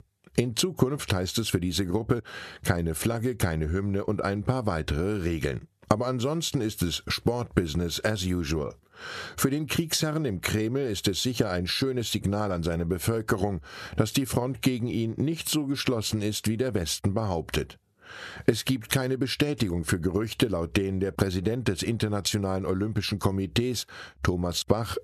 In Zukunft heißt es für diese Gruppe keine Flagge, keine Hymne und ein paar weitere Regeln. Aber ansonsten ist es Sportbusiness as usual. Für den Kriegsherren im Kreml ist es sicher ein schönes Signal an seine Bevölkerung, dass die Front gegen ihn nicht so geschlossen ist wie der Westen behauptet. Es gibt keine Bestätigung für Gerüchte, laut denen der Präsident des Internationalen Olympischen Komitees, Thomas Bach,